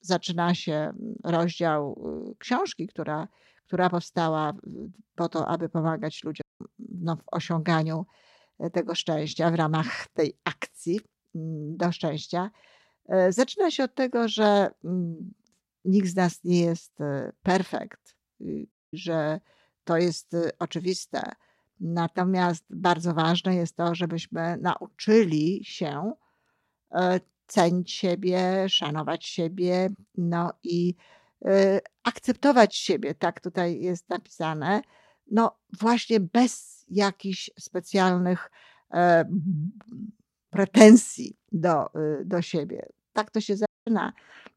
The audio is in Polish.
zaczyna się rozdział książki, która, która powstała po to, aby pomagać ludziom no, w osiąganiu tego szczęścia w ramach tej akcji do szczęścia. Zaczyna się od tego, że nikt z nas nie jest perfekt i, że to jest oczywiste. Natomiast bardzo ważne jest to, żebyśmy nauczyli się. Cenić siebie, szanować siebie, no i akceptować siebie. Tak tutaj jest napisane, no, właśnie bez jakichś specjalnych pretensji do, do siebie. Tak to się zaczyna.